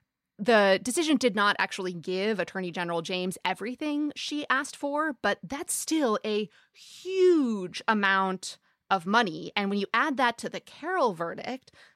the decision did not actually give Attorney General James everything she asked for, but that's still a huge amount of money. And when you add that to the Carroll verdict,